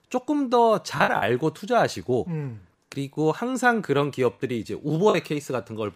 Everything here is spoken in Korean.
조금 더잘 알고 투자하시고, 음. 그리고 항상 그런 기업들이 이제 우버의 케이스 같은 걸